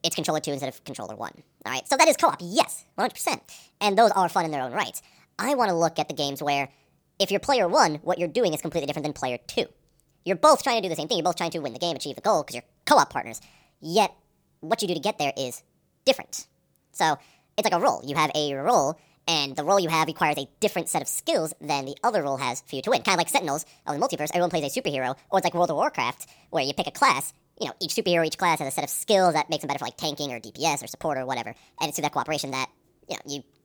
it's controller 2 instead of controller 1. All right. So that is co op. Yes. 100%. And those are fun in their own right. I want to look at the games where. If you're player one, what you're doing is completely different than player two. You're both trying to do the same thing. You're both trying to win the game, achieve the goal, because you're co op partners. Yet, what you do to get there is different. So, it's like a role. You have a role, and the role you have requires a different set of skills than the other role has for you to win. Kind of like Sentinels of the Multiverse everyone plays a superhero, or it's like World of Warcraft. Where you pick a class, you know, each superhero, each class has a set of skills that makes them better for like tanking or DPS or support or whatever. And it's through that cooperation that, you know, you